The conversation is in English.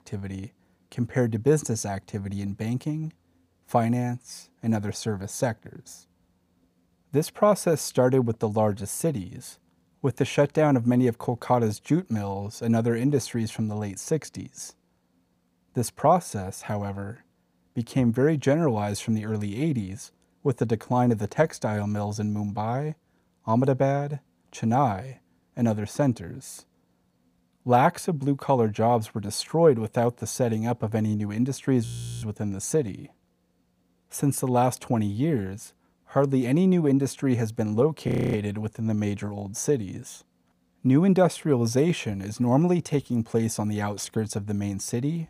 compared to business activity in banking, finance, and other service sectors. This process started with the largest cities, with the shutdown of many of Kolkata's jute mills and other industries from the late 60s. This process, however, became very generalized from the early 80s. With the decline of the textile mills in Mumbai, Ahmedabad, Chennai, and other centers. Lacks of blue collar jobs were destroyed without the setting up of any new industries within the city. Since the last 20 years, hardly any new industry has been located within the major old cities. New industrialization is normally taking place on the outskirts of the main city